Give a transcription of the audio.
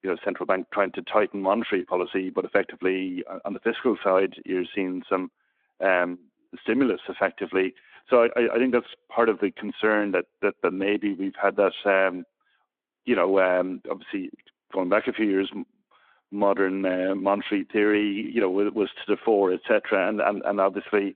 you know central bank trying to tighten monetary policy but effectively on the fiscal side you're seeing some um, stimulus effectively so i i think that's part of the concern that that, that maybe we've had that um, you know um, obviously going back a few years Modern uh, monetary theory, you know, was to the fore, etc. And and and obviously,